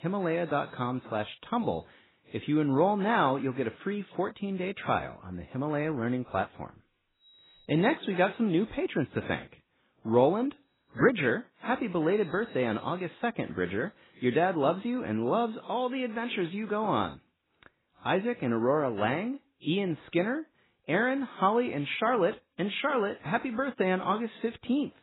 If you enroll now, you'll get a free 14 day trial on the Himalaya Learning Platform. And next, we got some new patrons to thank Roland, Bridger, happy belated birthday on August 2nd, Bridger. Your dad loves you and loves all the adventures you go on. Isaac and Aurora Lang, Ian Skinner, Aaron, Holly, and Charlotte. And Charlotte, happy birthday on August 15th.